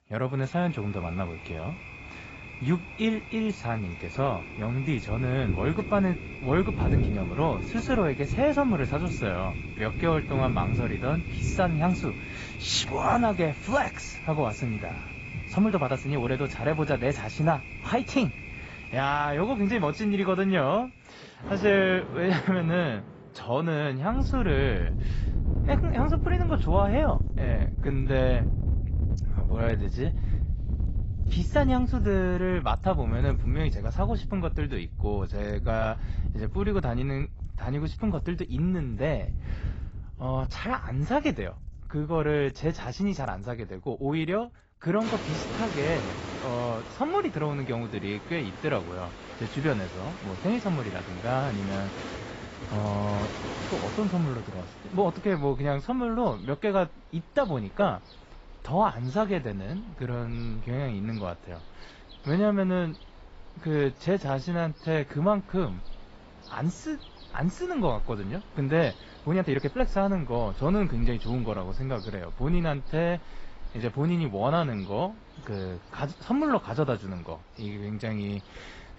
여러분의 사연 조금 더 만나볼게요. 6114님께서 영디 저는 월급받은 월급 받은 기념으로 스스로에게 새 선물을 사줬어요. 몇 개월 동안 망설이던 비싼 향수 시원하게 플렉스하고 왔습니다. 선물도 받았으니 올해도 잘해 보자 내 자신아. 화이팅 야, 요거 굉장히 멋진 일이거든요. 사실 왜냐면은 하 저는 향수를 향수 뿌리는 거 좋아해요. 예. 네, 근데 어, 뭐라 해야 되지? 비싼 향수들을 맡아보면 분명히 제가 사고 싶은 것들도 있고 제가 이제 뿌리고 다니는 다니고 싶은 것들도 있는데 어잘안 사게 돼요 그거를 제 자신이 잘안 사게 되고 오히려 그런 거 비슷하게 어 선물이 들어오는 경우들이 꽤 있더라고요 제 주변에서 뭐 생일 선물이라든가 아니면 어또 어떤 선물로 들어왔을지 뭐 어떻게 뭐 그냥 선물로 몇 개가 있다 보니까 더안 사게 되는 그런 경향이 있는 것 같아요. 왜냐하면, 그, 제 자신한테 그만큼 안 쓰, 안 쓰는 것 같거든요. 근데 본인한테 이렇게 플렉스 하는 거, 저는 굉장히 좋은 거라고 생각을 해요. 본인한테 이제 본인이 원하는 거, 그, 선물로 가져다 주는 거, 이게 굉장히